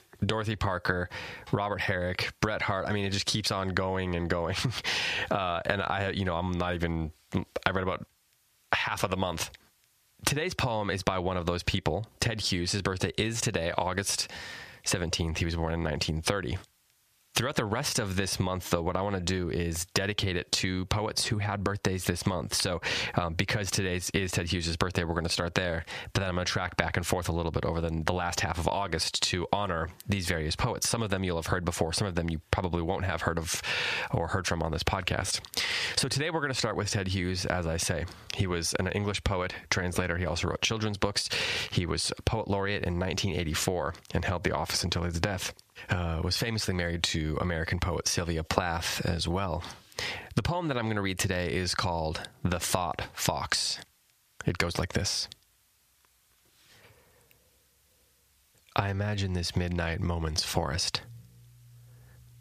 Dorothy Parker. Robert Herrick, Bret Hart. I mean, it just keeps on going and going. Uh, and I, you know, I'm not even, I read about half of the month. Today's poem is by one of those people, Ted Hughes. His birthday is today, August 17th. He was born in 1930. Throughout the rest of this month, though, what I want to do is dedicate it to poets who had birthdays this month. So, um, because today is Ted Hughes' birthday, we're going to start there. But then I'm going to track back and forth a little bit over the, the last half of August to honor these various poets. Some of them you'll have heard before, some of them you probably won't have heard of or heard from on this podcast. So, today we're going to start with Ted Hughes, as I say. He was an English poet, translator. He also wrote children's books. He was poet laureate in 1984 and held the office until his death. Uh, was famously married to American poet Sylvia Plath as well. The poem that I'm going to read today is called The Thought Fox. It goes like this I imagine this midnight moment's forest.